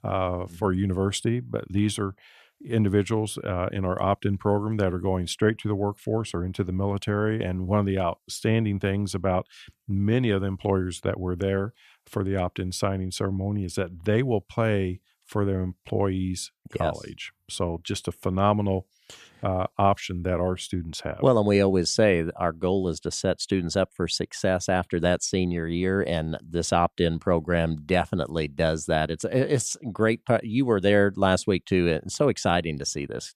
for university. But these are individuals uh, in our opt-in program that are going straight to the workforce or into the military and one of the outstanding things about many of the employers that were there for the opt-in signing ceremony is that they will pay for their employees' college yes. so just a phenomenal uh, option that our students have. Well, and we always say that our goal is to set students up for success after that senior year, and this opt-in program definitely does that. It's it's great. To, you were there last week too, It's so exciting to see this